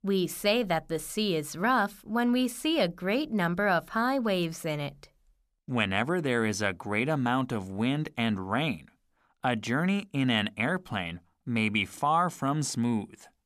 We say that the sea is rough when we see a great number of high waves in it. Whenever there is a great amount of wind and rain, a journey in an airplane may be far from smooth.